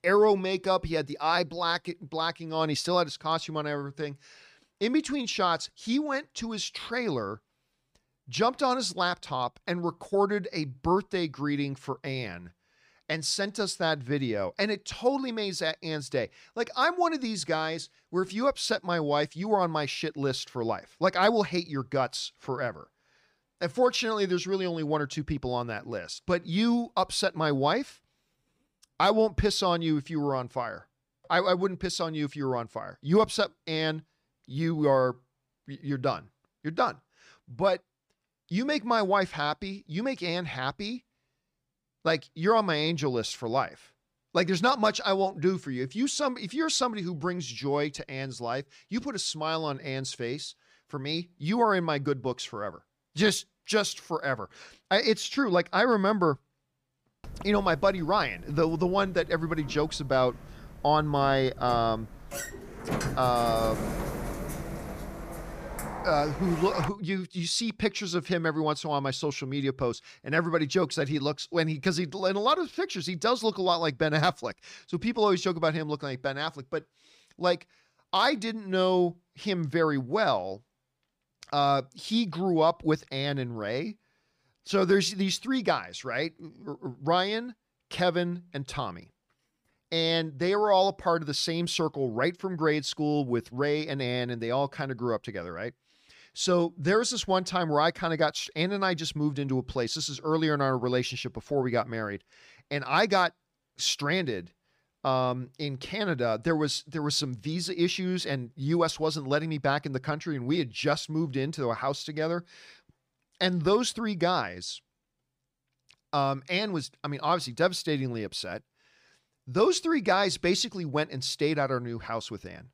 arrow makeup he had the eye black blacking on he still had his costume on everything in between shots he went to his trailer jumped on his laptop and recorded a birthday greeting for anne and sent us that video, and it totally made that Anne's day. Like, I'm one of these guys where if you upset my wife, you are on my shit list for life. Like, I will hate your guts forever. And fortunately, there's really only one or two people on that list. But you upset my wife. I won't piss on you if you were on fire. I, I wouldn't piss on you if you were on fire. You upset Anne, you are you're done. You're done. But you make my wife happy, you make Ann happy. Like, you're on my angel list for life. Like, there's not much I won't do for you. If you some if you're somebody who brings joy to Anne's life, you put a smile on Anne's face for me, you are in my good books forever. Just, just forever. I, it's true. Like, I remember, you know, my buddy Ryan, the the one that everybody jokes about on my um um uh, who, lo- who you you see pictures of him every once in a while on my social media posts and everybody jokes that he looks when he cuz he in a lot of the pictures he does look a lot like Ben Affleck. So people always joke about him looking like Ben Affleck, but like I didn't know him very well. Uh, he grew up with Ann and Ray. So there's these three guys, right? R- R- Ryan, Kevin, and Tommy. And they were all a part of the same circle right from grade school with Ray and Ann and they all kind of grew up together, right? So there was this one time where I kind of got, Ann and I just moved into a place. This is earlier in our relationship before we got married. And I got stranded um, in Canada. There was there was some visa issues and US wasn't letting me back in the country and we had just moved into a house together. And those three guys, um, Ann was, I mean, obviously devastatingly upset. Those three guys basically went and stayed at our new house with Ann